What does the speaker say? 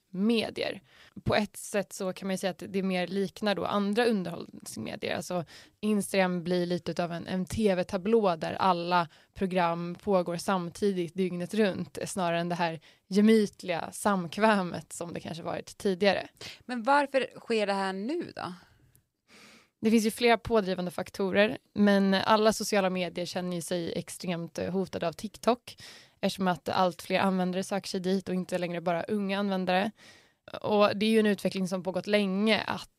medier. På ett sätt så kan man ju säga att det är mer liknar då andra underhållningsmedier. alltså Instagram blir lite av en, en tv-tablå där alla program pågår samtidigt dygnet runt snarare än det här gemytliga samkvämmet som det kanske varit tidigare. Men varför sker det här nu då? Det finns ju flera pådrivande faktorer, men alla sociala medier känner ju sig extremt hotade av TikTok, eftersom att allt fler användare söker sig dit och inte längre bara unga användare. Och det är ju en utveckling som pågått länge,